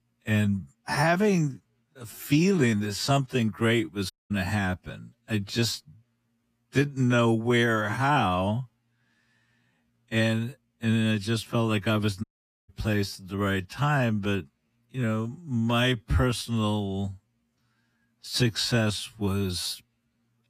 And having a feeling that something great was going to happen, I just didn't know where or how and and I just felt like I was in right place at the right time but you know my personal success was